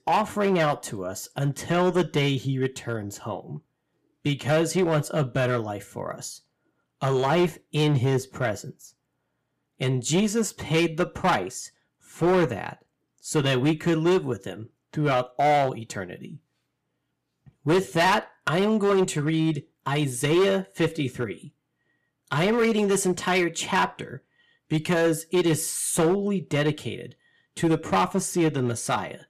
offering out to us until the day He returns home, because He wants a better life for us, a life in His presence. And Jesus paid the price for that. So that we could live with him throughout all eternity. With that, I am going to read Isaiah 53. I am reading this entire chapter because it is solely dedicated to the prophecy of the Messiah,